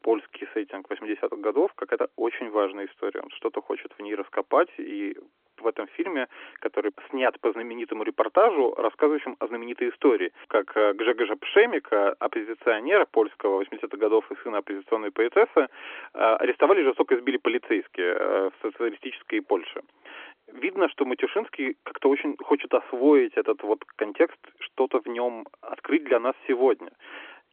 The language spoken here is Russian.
польский сеттинг 80-х годов, как это очень важная история. Он что-то хочет в ней скопать и в этом фильме, который снят по знаменитому репортажу, рассказывающим о знаменитой истории, как Гжегожа Пшемика, оппозиционера польского 80-х годов и сына оппозиционной поэтессы, арестовали и жестоко избили полицейские в социалистической Польше. Видно, что Матюшинский как-то очень хочет освоить этот вот контекст, что-то в нем открыть для нас сегодня.